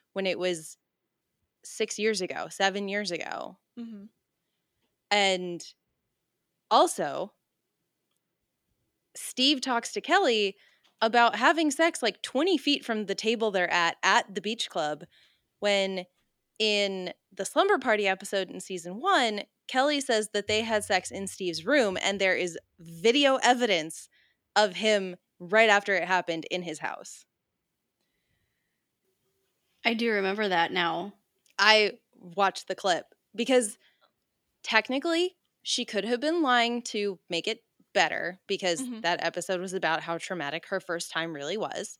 when it was six years ago, seven years ago. Mm-hmm. And also, Steve talks to Kelly about having sex like 20 feet from the table they're at at the beach club. When in the slumber party episode in season one, Kelly says that they had sex in Steve's room and there is video evidence of him right after it happened in his house. I do remember that now. I watched the clip because technically she could have been lying to make it better because mm-hmm. that episode was about how traumatic her first time really was.